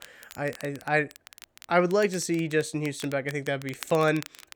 I I. I I would like to see Justin Houston back. I think that would be fun.